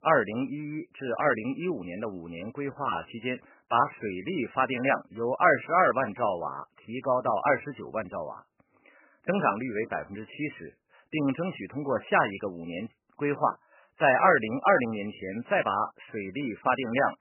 二零一一至二零一五年的五年规划期间，把水利发电量由二十二万兆瓦提高到二十九万兆瓦，增长率为百分之七十，并争取通过下一个五年规划，在二零二零年前再把水利发电量